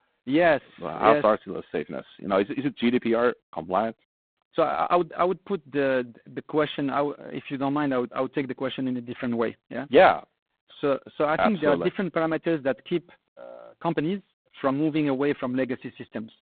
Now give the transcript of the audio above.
Yes, well, how's yes. artificial safeness? You know, is, is it GDPR compliant? So I, I would I would put the the question if you don't mind I would I would take the question in a different way. Yeah. Yeah. So so I think absolutely. there are different parameters that keep uh, companies from moving away from legacy systems